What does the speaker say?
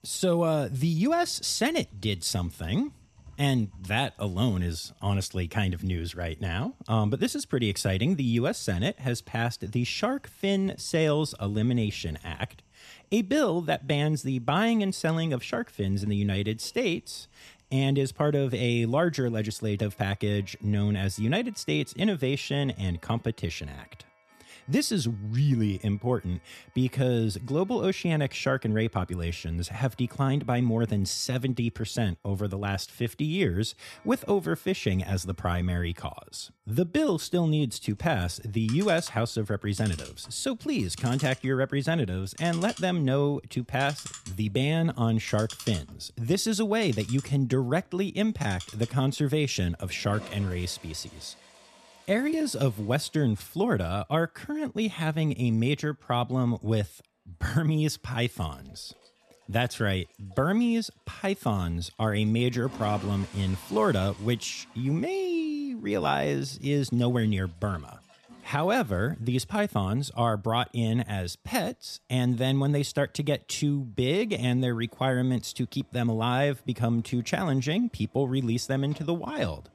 So, uh, the US Senate did something. And that alone is honestly kind of news right now. Um, but this is pretty exciting. The US Senate has passed the Shark Fin Sales Elimination Act, a bill that bans the buying and selling of shark fins in the United States and is part of a larger legislative package known as the United States Innovation and Competition Act. This is really important because global oceanic shark and ray populations have declined by more than 70% over the last 50 years, with overfishing as the primary cause. The bill still needs to pass the U.S. House of Representatives, so please contact your representatives and let them know to pass the ban on shark fins. This is a way that you can directly impact the conservation of shark and ray species. Areas of Western Florida are currently having a major problem with Burmese pythons. That's right, Burmese pythons are a major problem in Florida, which you may realize is nowhere near Burma. However, these pythons are brought in as pets, and then when they start to get too big and their requirements to keep them alive become too challenging, people release them into the wild,